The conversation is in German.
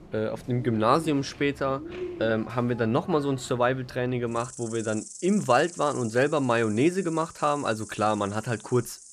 auf dem Gymnasium später. Ähm, haben wir dann nochmal so ein Survival-Training gemacht, wo wir dann im Wald waren und selber Mayonnaise gemacht haben. Also klar, man hat halt kurz